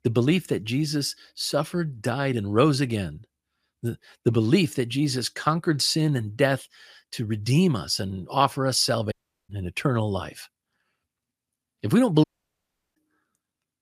The belief that Jesus suffered, died, and rose again. The, the belief that Jesus conquered sin and death to redeem us and offer us salvation and eternal life. If we don't believe